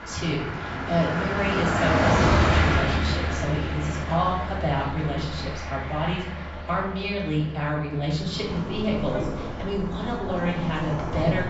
too. Uh, memory is so closely tied to relationships, so, we this is all about relationships, our bodies are merely our relationship vehicles and we want to learn how to better